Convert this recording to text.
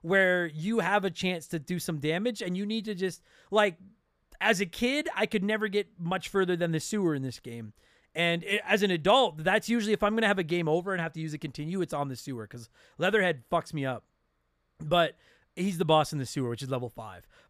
where you have a chance to do some damage, and you need to just. Like, as a kid, I could never get much further than the sewer in this game. And it, as an adult, that's usually if I'm going to have a game over and have to use a continue, it's on the sewer because Leatherhead fucks me up. But he's the boss in the sewer which is level five